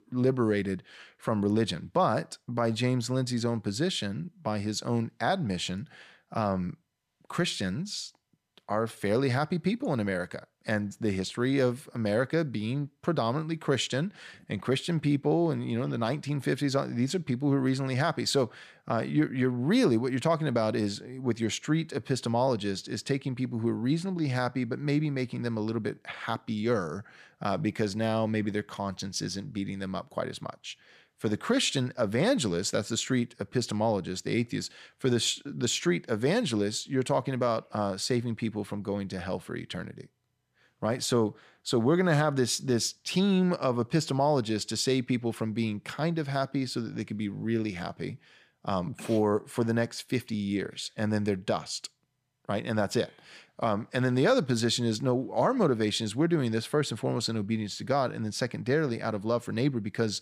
liberated from religion. But by James Lindsay's own position, by his own admission, um, Christians are fairly happy people in America. And the history of America being predominantly Christian and Christian people, and you know, in the 1950s. These are people who are reasonably happy. So, uh, you're, you're really what you're talking about is with your street epistemologist is taking people who are reasonably happy, but maybe making them a little bit happier uh, because now maybe their conscience isn't beating them up quite as much. For the Christian evangelist, that's the street epistemologist. The atheist, for the, the street evangelist, you're talking about uh, saving people from going to hell for eternity right so so we're going to have this this team of epistemologists to save people from being kind of happy so that they could be really happy um, for for the next 50 years and then they're dust right and that's it um, and then the other position is no, our motivation is we're doing this first and foremost in obedience to God, and then secondarily out of love for neighbor because